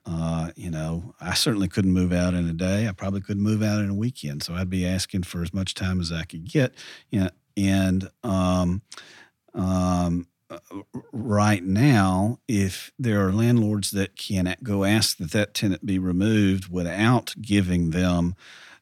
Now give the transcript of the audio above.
uh, you know, I certainly couldn't move out in a day. I probably couldn't move out in a weekend. So I'd be asking for as much time as I could get. And um, um, right now, if there are landlords that can go ask that that tenant be removed without giving them